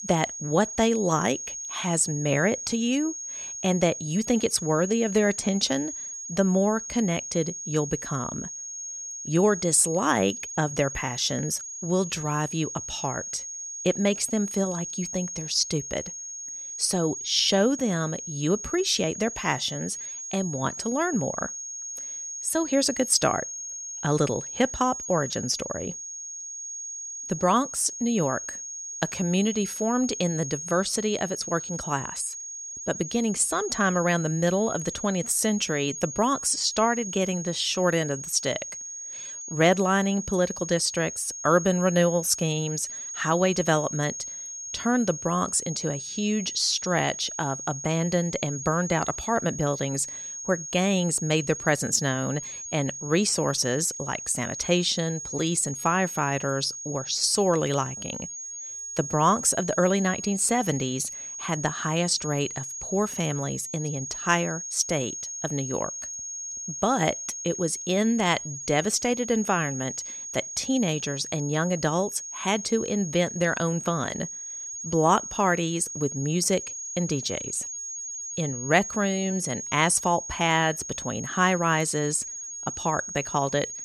that what they like has merit to you and that you think it's worthy of their attention, the more connected you'll become. Your dislike of their passions will drive you apart. It makes them feel like you think they're stupid. So show them you appreciate their passions and want to learn more. So here's a good start a little hip hop origin story. The Bronx, New York, a community formed in the diversity of its working class. But beginning sometime around the middle of the 20th century, the Bronx started getting the short end of the stick. Redlining political districts, urban renewal schemes, highway development turned the Bronx into a huge stretch of abandoned and burned-out apartment buildings where gangs made their presence known and resources like sanitation, police and firefighters were sorely lacking. The Bronx of the early 1970s had the highest rate of poor families in the entire state of New York. But it was in that devastated environment that teenagers and young adults had to invent their own fun block parties with music and DJs. In rec rooms and asphalt pads between high rises, a park they called it,